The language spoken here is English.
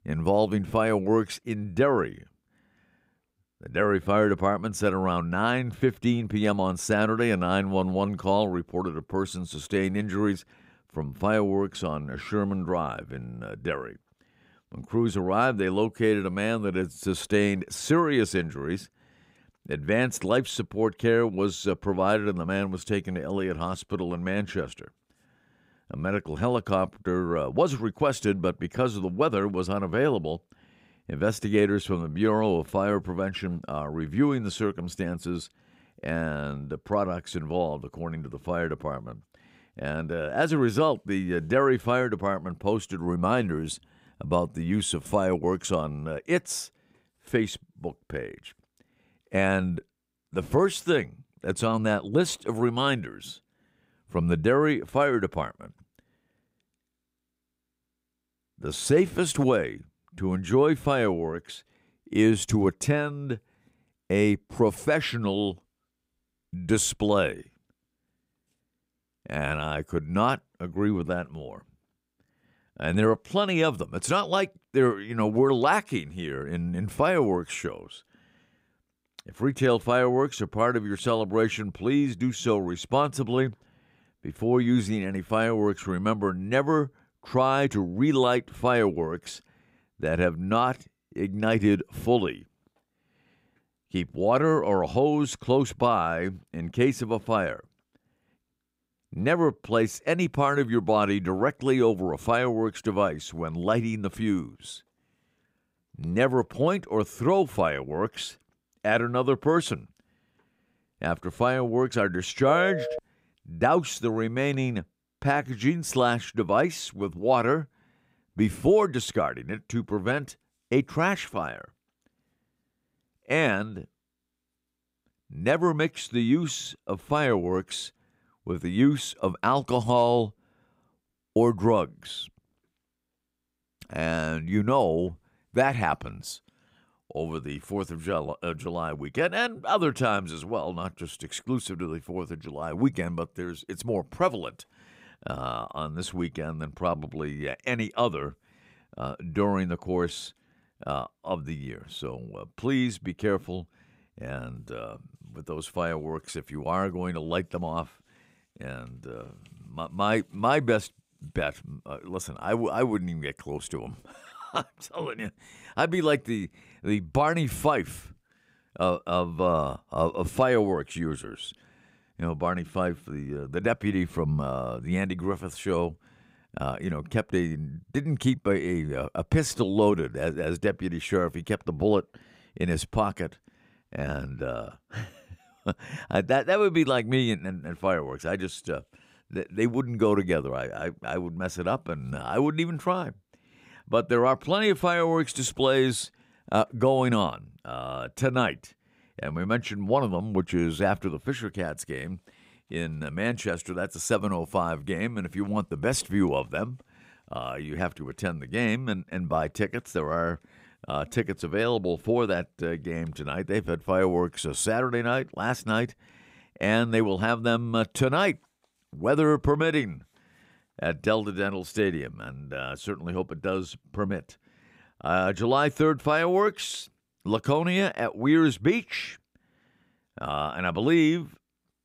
involving fireworks in Derry. The Derry Fire Department said around 9:15 p.m. on Saturday a 911 call reported a person sustained injuries from fireworks on Sherman Drive in uh, Derry. When crews arrived, they located a man that had sustained serious injuries Advanced life support care was uh, provided and the man was taken to Elliott Hospital in Manchester. A medical helicopter uh, was requested, but because of the weather was unavailable. Investigators from the Bureau of Fire Prevention are reviewing the circumstances and the products involved, according to the fire department. And uh, as a result, the uh, Derry Fire Department posted reminders about the use of fireworks on uh, its Facebook page. And the first thing that's on that list of reminders from the Derry fire department, the safest way to enjoy fireworks is to attend a professional display. And I could not agree with that more. And there are plenty of them. It's not like you know we're lacking here in, in fireworks shows. If retail fireworks are part of your celebration, please do so responsibly. Before using any fireworks, remember never try to relight fireworks that have not ignited fully. Keep water or a hose close by in case of a fire. Never place any part of your body directly over a fireworks device when lighting the fuse. Never point or throw fireworks. At another person. After fireworks are discharged, douse the remaining packaging slash device with water before discarding it to prevent a trash fire. And never mix the use of fireworks with the use of alcohol or drugs. And you know that happens. Over the 4th of Jul- uh, July weekend and other times as well, not just exclusive to the 4th of July weekend, but there's it's more prevalent uh, on this weekend than probably uh, any other uh, during the course uh, of the year. So uh, please be careful. And uh, with those fireworks, if you are going to light them off, and uh, my, my, my best bet uh, listen, I, w- I wouldn't even get close to them. i'm telling you i'd be like the, the barney fife of, of, uh, of, of fireworks users you know barney fife the, uh, the deputy from uh, the andy griffith show uh, you know kept a, didn't keep a, a, a pistol loaded as, as deputy sheriff he kept the bullet in his pocket and uh, that, that would be like me and, and, and fireworks i just uh, they wouldn't go together I, I, I would mess it up and i wouldn't even try but there are plenty of fireworks displays uh, going on uh, tonight and we mentioned one of them which is after the fisher cats game in manchester that's a 705 game and if you want the best view of them uh, you have to attend the game and, and buy tickets there are uh, tickets available for that uh, game tonight they've had fireworks a saturday night last night and they will have them uh, tonight weather permitting at delta dental stadium and uh, certainly hope it does permit uh, july 3rd fireworks laconia at weirs beach uh, and i believe